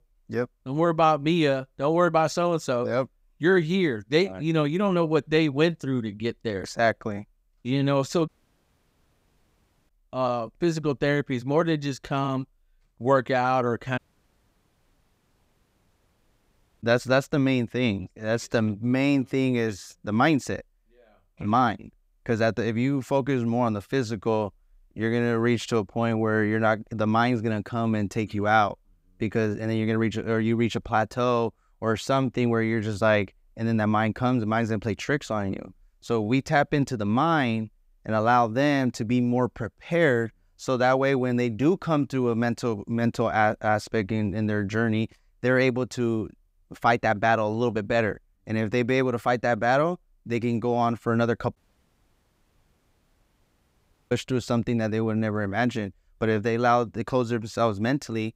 Yep. Don't worry about Mia. Don't worry about so and so. Yep. You're here. They right. you know, you don't know what they went through to get there. Exactly. You know, so again uh physical therapies more than just come work out or kind That's that's the main thing. That's the main thing is the mindset, yeah. mind. Cause at the mind. Because if you focus more on the physical, you're gonna reach to a point where you're not. The mind's gonna come and take you out. Because and then you're gonna reach or you reach a plateau or something where you're just like, and then that mind comes. The mind's gonna play tricks on you. So we tap into the mind and allow them to be more prepared. So that way, when they do come through a mental mental a- aspect in, in their journey, they're able to fight that battle a little bit better and if they be able to fight that battle they can go on for another couple push through something that they would have never imagine but if they allow they close themselves mentally